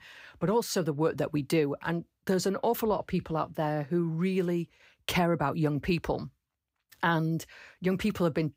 but also the work that we do and there 's an awful lot of people out there who really care about young people, and young people have been